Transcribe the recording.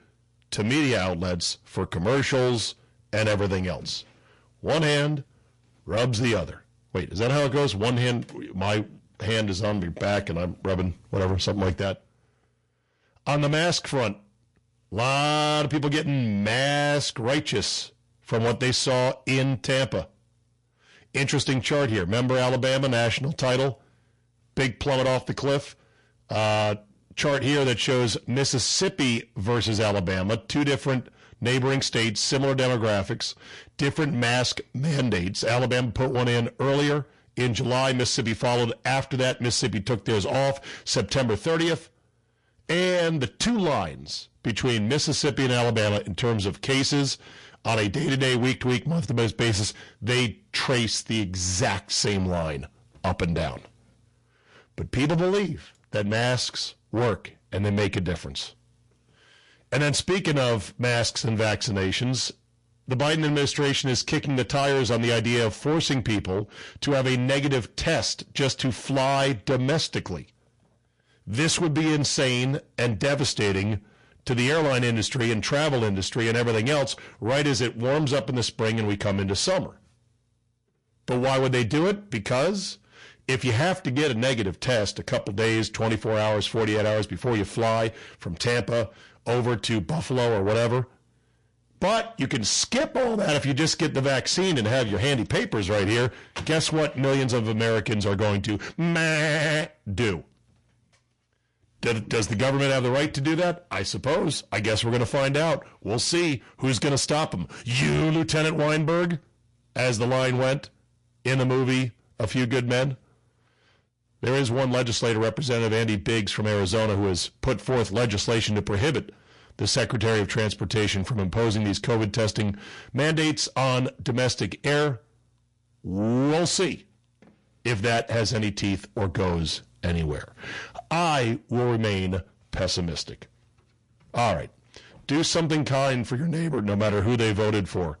to media outlets for commercials and everything else one hand rubs the other wait is that how it goes one hand my hand is on my back and i'm rubbing whatever something like that on the mask front a lot of people getting mask righteous from what they saw in tampa Interesting chart here. Member Alabama, national title, big plummet off the cliff. Uh, chart here that shows Mississippi versus Alabama, two different neighboring states, similar demographics, different mask mandates. Alabama put one in earlier in July. Mississippi followed after that. Mississippi took theirs off September 30th. And the two lines between Mississippi and Alabama in terms of cases. On a day to day, week to week, month to month basis, they trace the exact same line up and down. But people believe that masks work and they make a difference. And then, speaking of masks and vaccinations, the Biden administration is kicking the tires on the idea of forcing people to have a negative test just to fly domestically. This would be insane and devastating. To the airline industry and travel industry and everything else, right as it warms up in the spring and we come into summer. But why would they do it? Because if you have to get a negative test a couple days, 24 hours, 48 hours before you fly from Tampa over to Buffalo or whatever, but you can skip all that if you just get the vaccine and have your handy papers right here, guess what? Millions of Americans are going to do. Does the government have the right to do that? I suppose. I guess we're going to find out. We'll see who's going to stop them. You, Lieutenant Weinberg, as the line went in the movie, A Few Good Men. There is one legislator, Representative Andy Biggs from Arizona, who has put forth legislation to prohibit the Secretary of Transportation from imposing these COVID testing mandates on domestic air. We'll see if that has any teeth or goes anywhere. I will remain pessimistic. All right. Do something kind for your neighbor, no matter who they voted for,